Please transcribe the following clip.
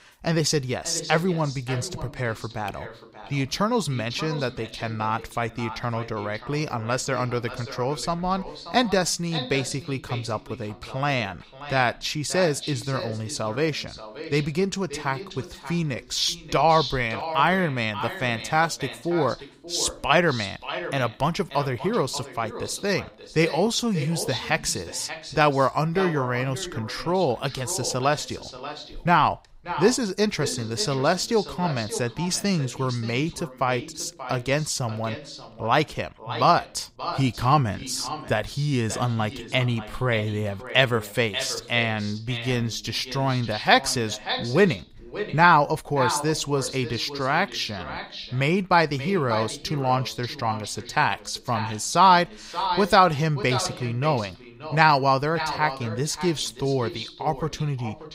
and they said yes. Everyone begins to prepare for battle. The Eternals mention that they cannot fight the Eternal directly unless they're under the control of someone, and Destiny basically comes up with a plan that she says is their only salvation. They begin to attack with Phoenix, Starbrand, Iron Man, the Fantastic Four, Spider Man, and a bunch of other heroes to fight this thing. They also use the hexes that were under Uranus' control against the Celestial. Now, this is interesting. The Celestial comments that these things were made to fight against someone like him, but he comments that he is unlike any prey they have ever faced and begins destroying the hexes, winning. Now, of course, this was a distraction made by the heroes to launch their strongest attacks from his side without him basically knowing now while they're attacking this gives thor the opportunity